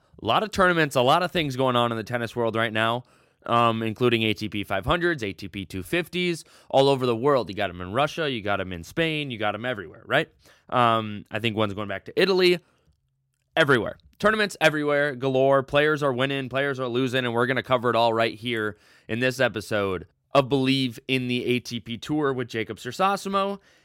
A lot of tournaments, a lot of things going on in the tennis world right now um including ATP 500s, ATP 250s all over the world. You got them in Russia, you got them in Spain, you got them everywhere, right? Um I think one's going back to Italy everywhere. Tournaments everywhere galore. Players are winning, players are losing and we're going to cover it all right here in this episode of Believe in the ATP Tour with Jacob Sarsasamo.